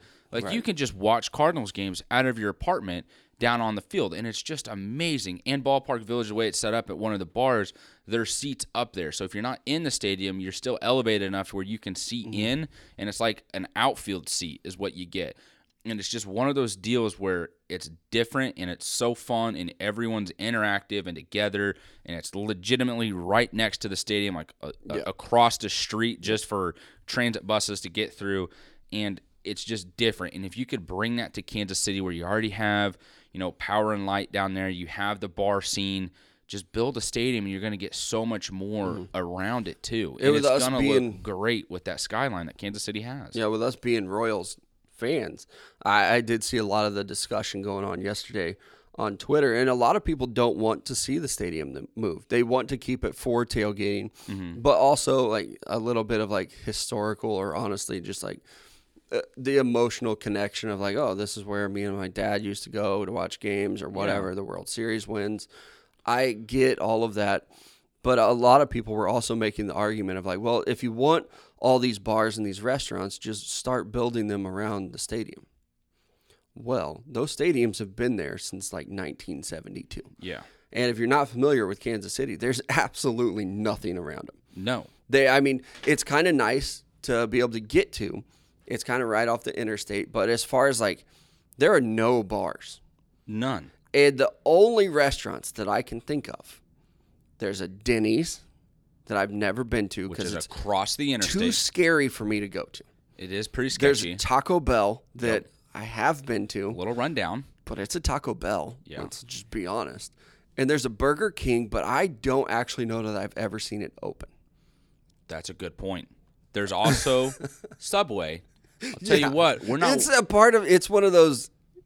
right. you can just watch cardinals games out of your apartment down on the field and it's just amazing. And Ballpark Village the way it's set up at one of the bars, there's seats up there. So if you're not in the stadium, you're still elevated enough to where you can see mm-hmm. in and it's like an outfield seat is what you get. And it's just one of those deals where it's different and it's so fun and everyone's interactive and together and it's legitimately right next to the stadium like a, yeah. a, across the street just for transit buses to get through and it's just different. And if you could bring that to Kansas City where you already have You know, power and light down there. You have the bar scene. Just build a stadium, and you're going to get so much more Mm -hmm. around it too. It was going to look great with that skyline that Kansas City has. Yeah, with us being Royals fans, I I did see a lot of the discussion going on yesterday on Twitter, and a lot of people don't want to see the stadium move. They want to keep it for tailgating, Mm -hmm. but also like a little bit of like historical, or honestly, just like the emotional connection of like oh this is where me and my dad used to go to watch games or whatever yeah. the world series wins i get all of that but a lot of people were also making the argument of like well if you want all these bars and these restaurants just start building them around the stadium well those stadiums have been there since like 1972 yeah and if you're not familiar with Kansas City there's absolutely nothing around them no they i mean it's kind of nice to be able to get to it's kind of right off the interstate but as far as like there are no bars none and the only restaurants that i can think of there's a denny's that i've never been to because it's across the interstate Too scary for me to go to it is pretty scary taco bell that yep. i have been to a little rundown but it's a taco bell yeah let's just be honest and there's a burger king but i don't actually know that i've ever seen it open that's a good point there's also subway i'll tell yeah. you what we're not it's a part of it's one of those